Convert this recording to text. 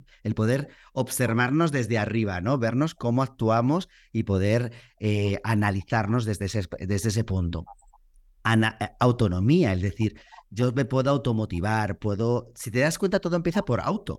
el poder observarnos desde arriba, ¿no? vernos cómo actuamos y poder eh, analizarnos desde ese, desde ese punto. Ana, autonomía, es decir, yo me puedo automotivar, puedo. Si te das cuenta, todo empieza por auto.